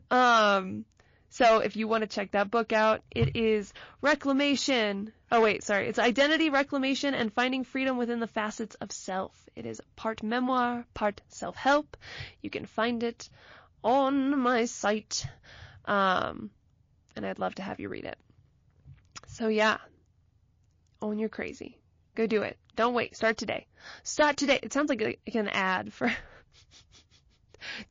Um... So, if you want to check that book out, it is reclamation. Oh wait, sorry, it's identity reclamation and finding freedom within the facets of self. It is part memoir, part self-help. You can find it on my site, um, and I'd love to have you read it. So yeah, own your crazy. Go do it. Don't wait. Start today. Start today. It sounds like an ad for.